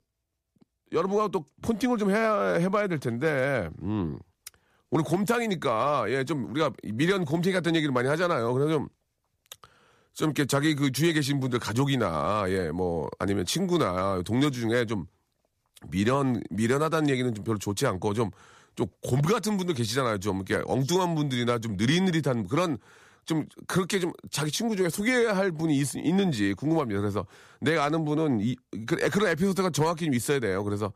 여러분과 또 폰팅을 좀 해, 해봐야 될 텐데, 음, 오늘 곰탕이니까, 예, 좀, 우리가 미련 곰탱이 같은 얘기를 많이 하잖아요. 그래서 좀, 좀 이렇게 자기 그 주위에 계신 분들 가족이나, 예, 뭐, 아니면 친구나, 동료 중에 좀, 미련, 미련하다는 얘기는 좀 별로 좋지 않고, 좀, 좀곰 같은 분들 계시잖아요. 좀 이렇게 엉뚱한 분들이나 좀 느릿느릿한 그런 좀 그렇게 좀 자기 친구 중에 소개할 분이 있, 있는지 궁금합니다. 그래서 내가 아는 분은 이, 그런 에피소드가 정확히 좀 있어야 돼요. 그래서